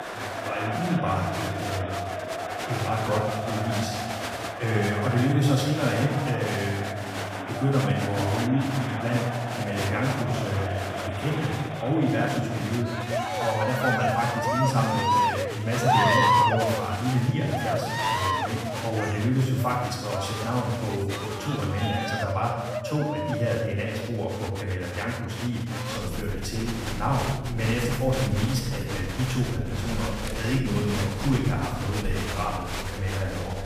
var jo umiddelbart et, øh, et ret godt bevis. Øh, og det lykkedes så senere hen, øh, begynder man jo at gå ud i blandt Camilla Biancos øh, bekendte og i værtshusmiljøet, og der får man faktisk indsamlet øh, en masse DNA-prøver fra hele 79 øh, mænd, og øh, det lykkedes jo faktisk at sætte navn på, på to af mændene, altså der var to af de her DNA-spor på Camilla Biancos lige, som førte til et navn. Men efterforskningen viste, at øh, de to personer havde ikke noget med, og kunne ikke have haft noget med drabet på Camilla i og,